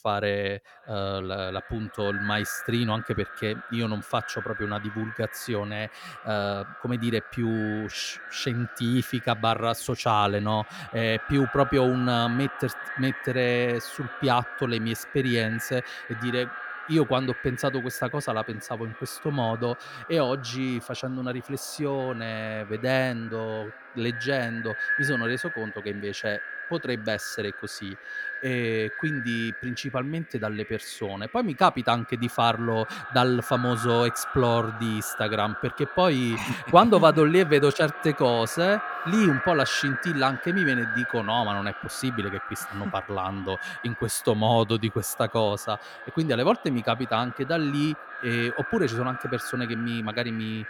fare uh, appunto il maestrino, anche perché io non faccio proprio una divulgazione, uh, come dire, più scientifica barra sociale, no? È, è più proprio un metter, mettere sul piatto le mie esperienze e dire io quando ho pensato questa cosa la pensavo in questo modo e oggi facendo una riflessione vedendo leggendo mi sono reso conto che invece potrebbe essere così e quindi principalmente dalle persone poi mi capita anche di farlo dal famoso explore di Instagram perché poi quando vado lì e vedo certe cose lì un po' la scintilla anche mi viene e dico no ma non è possibile che qui stanno parlando in questo modo di questa cosa e quindi alle volte mi capita anche da lì e, oppure ci sono anche persone che mi magari mi